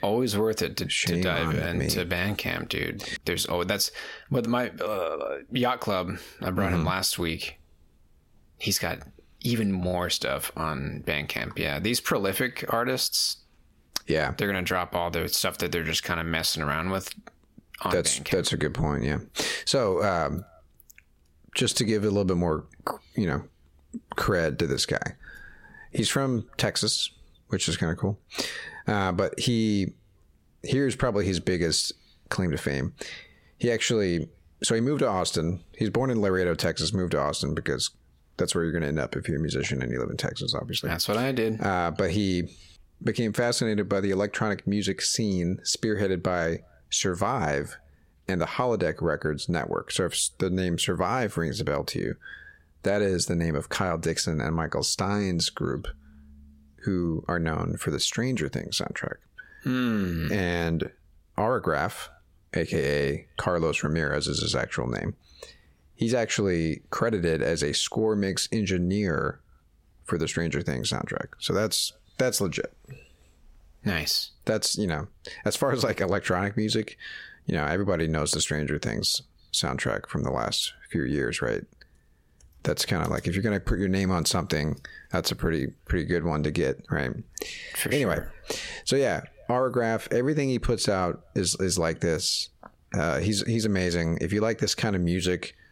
always worth it to, to dive into bandcamp dude there's oh that's with my uh, yacht club i brought mm-hmm. him last week he's got even more stuff on bandcamp yeah these prolific artists yeah they're gonna drop all the stuff that they're just kind of messing around with on that's bandcamp. that's a good point yeah so um just to give a little bit more, you know, cred to this guy, he's from Texas, which is kind of cool. Uh, but he here is probably his biggest claim to fame. He actually, so he moved to Austin. He's born in Laredo, Texas. Moved to Austin because that's where you're going to end up if you're a musician and you live in Texas. Obviously, that's what I did. Uh, but he became fascinated by the electronic music scene, spearheaded by Survive. And the Holodeck Records network. So if the name Survive rings a bell to you, that is the name of Kyle Dixon and Michael Stein's group, who are known for the Stranger Things soundtrack. Mm. And Graph, aka Carlos Ramirez, is his actual name. He's actually credited as a score mix engineer for the Stranger Things soundtrack. So that's that's legit. Nice. That's you know, as far as like electronic music. You know, everybody knows the Stranger Things soundtrack from the last few years, right? That's kinda like if you're gonna put your name on something, that's a pretty pretty good one to get, right? For anyway. Sure. So yeah, our Graph, everything he puts out is, is like this. Uh, he's he's amazing. If you like this kind of music,